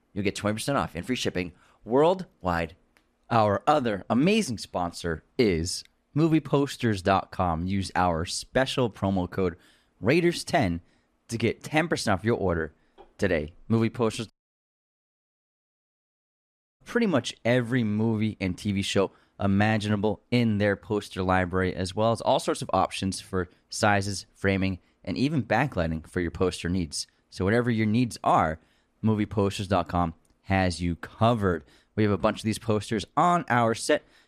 You'll get 20% off and free shipping worldwide. Our other amazing sponsor is movieposters.com. Use our special promo code Raiders10 to get 10% off your order today. Movieposters.com pretty much every movie and TV show imaginable in their poster library as well as all sorts of options for sizes, framing and even backlighting for your poster needs. So whatever your needs are, movieposters.com has you covered. We have a bunch of these posters on our set